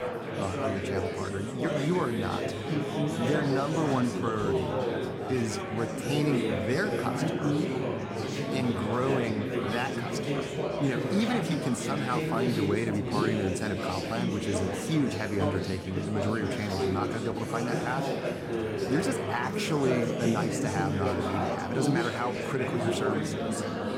uh, on your channel partner. You're, you are not. Their number one priority is retaining their customer and growing that customer. You know, even if you can somehow find your way to be parting their incentive comp plan, which is a huge, heavy undertaking, the majority of your channels you're not going to be able to find that path. You're just actually a nice to have, not a need to have. It doesn't matter how critical your service is.